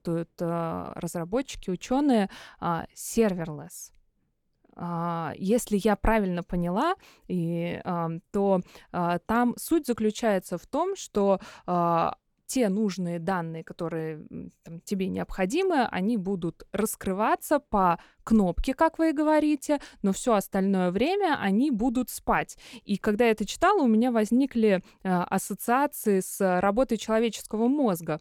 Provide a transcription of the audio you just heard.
разработчики, ученые, серверлесс. Если я правильно поняла, то там суть заключается в том, что те нужные данные, которые тебе необходимы, они будут раскрываться по кнопки, как вы и говорите, но все остальное время они будут спать. И когда я это читала, у меня возникли ассоциации с работой человеческого мозга,